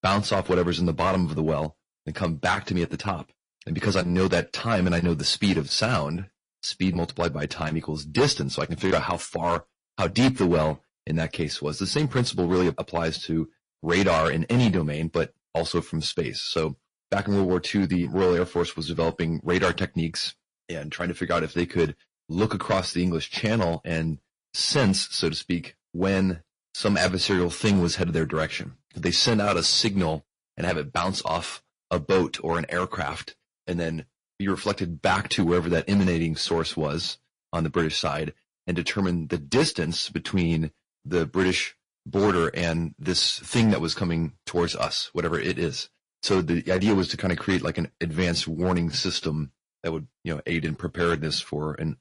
bounce off whatever's in the bottom of the well, and come back to me at the top. And because I know that time and I know the speed of sound, speed multiplied by time equals distance, so I can figure out how far, how deep the well. In that case was the same principle really applies to radar in any domain, but also from space. So back in World War II, the Royal Air Force was developing radar techniques and trying to figure out if they could look across the English Channel and sense, so to speak, when some adversarial thing was headed their direction. Could they send out a signal and have it bounce off a boat or an aircraft and then be reflected back to wherever that emanating source was on the British side and determine the distance between the British border and this thing that was coming towards us, whatever it is. So the idea was to kind of create like an advanced warning system that would, you know, aid in preparedness for an